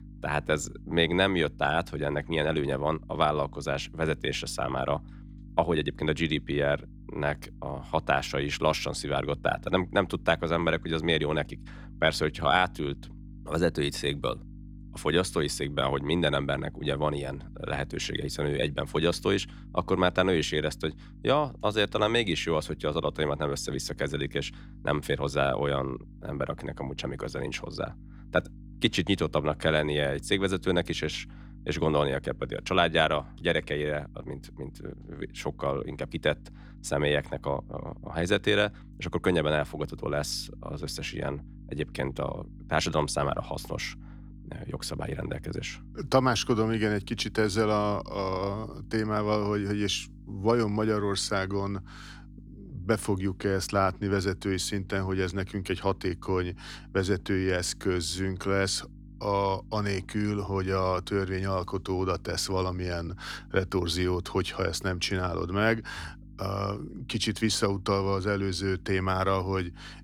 tehát ez még nem jött át, hogy ennek milyen előnye van a vállalkozás vezetése számára, ahogy egyébként a GDPR-nek a hatása is lassan szivárgott át. Tehát nem, nem tudták az emberek, hogy az miért jó nekik. Persze, ha átült a vezetői cégből a fogyasztói székben, hogy minden embernek ugye van ilyen lehetősége, hiszen ő egyben fogyasztó is, akkor már talán ő is érezte, hogy ja, azért talán mégis jó az, hogyha az adataimat nem össze-visszakezelik, és nem fér hozzá olyan ember, akinek amúgy semmi köze nincs hozzá. Tehát kicsit nyitottabbnak kell lennie egy cégvezetőnek is, és és gondolnia kell pedig a családjára, gyerekeire, mint, mint sokkal inkább kitett személyeknek a, a, a helyzetére, és akkor könnyebben elfogadható lesz az összes ilyen egyébként a társadalom számára hasznos jogszabályi rendelkezés. Tamáskodom igen egy kicsit ezzel a, a témával, hogy, hogy és vajon Magyarországon be fogjuk -e ezt látni vezetői szinten, hogy ez nekünk egy hatékony vezetői eszközünk lesz, a, anélkül, hogy a törvényalkotó oda tesz valamilyen retorziót, hogyha ezt nem csinálod meg kicsit visszautalva az előző témára, hogy